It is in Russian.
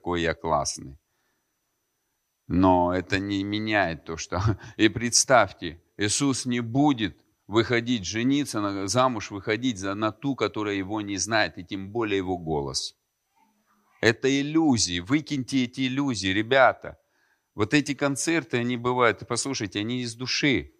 я классный. Но это не меняет то, что... И представьте, Иисус не будет выходить, жениться, замуж выходить на ту, которая его не знает, и тем более его голос. Это иллюзии, выкиньте эти иллюзии, ребята. Вот эти концерты, они бывают, послушайте, они из души.